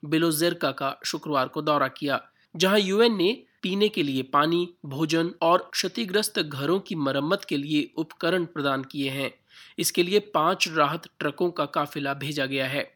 बिलोजेरका का शुक्रवार को दौरा किया जहाँ यूएन ने पीने के लिए पानी भोजन और क्षतिग्रस्त घरों की मरम्मत के लिए उपकरण प्रदान किए हैं इसके लिए पांच राहत ट्रकों का काफिला भेजा गया है